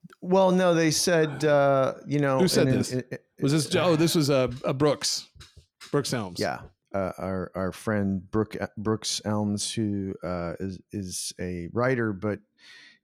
Well, no, they said. uh You know, who said and, this? And, and, was this? Uh, oh, this was a, a Brooks Brooks elms Yeah. Uh, our, our friend Brooke, Brooks Elms, who uh, is, is a writer, but